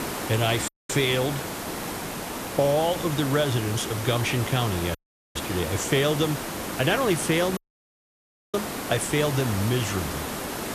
and I failed all of the residents of Gumption County yesterday. I failed them. I not only failed them, I failed them miserably.